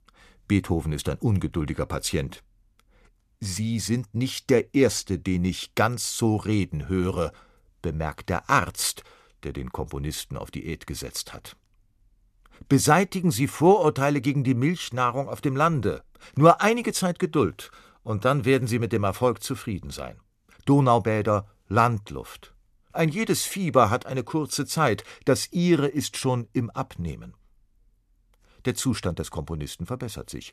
Beethoven ist ein ungeduldiger Patient. Sie sind nicht der Erste, den ich ganz so reden höre, bemerkt der Arzt, der den Komponisten auf Diät gesetzt hat. Beseitigen Sie Vorurteile gegen die Milchnahrung auf dem Lande. Nur einige Zeit Geduld, und dann werden Sie mit dem Erfolg zufrieden sein. Donaubäder, Landluft. Ein jedes Fieber hat eine kurze Zeit. Das Ihre ist schon im Abnehmen. Der Zustand des Komponisten verbessert sich.